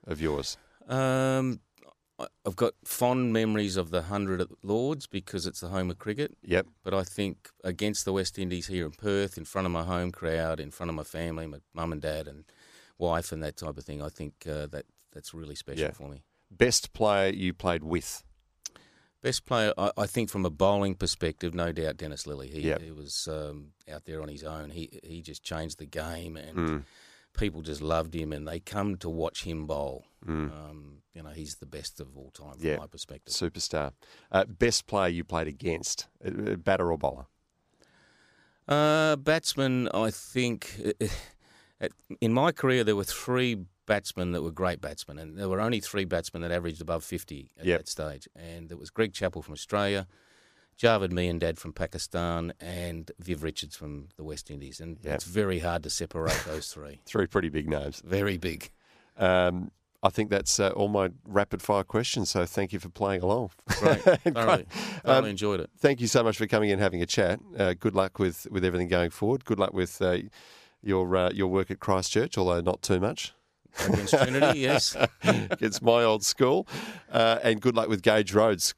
of yours. Um, I've got fond memories of the Hundred Lords because it's the home of cricket. Yep. But I think against the West Indies here in Perth, in front of my home crowd, in front of my family, my mum and dad, and wife, and that type of thing, I think uh, that that's really special yeah. for me. Best player you played with? Best player, I, I think from a bowling perspective, no doubt Dennis Lilly. He yep. He was um, out there on his own. He he just changed the game and. Mm. People just loved him and they come to watch him bowl. Mm. Um, you know, he's the best of all time, from yeah. my perspective. Superstar. Uh, best player you played against, batter or bowler? Uh, Batsman, I think. Uh, at, in my career, there were three batsmen that were great batsmen, and there were only three batsmen that averaged above 50 at yep. that stage. And there was Greg Chappell from Australia. Javed, me and dad from Pakistan, and Viv Richards from the West Indies. And yeah. it's very hard to separate those three. three pretty big names. Very big. Um, I think that's uh, all my rapid fire questions. So thank you for playing along. Great. all right. um, I really enjoyed it. Thank you so much for coming in and having a chat. Uh, good luck with, with everything going forward. Good luck with uh, your, uh, your work at Christchurch, although not too much. It's Trinity, yes. It's my old school. Uh, and good luck with Gage Roads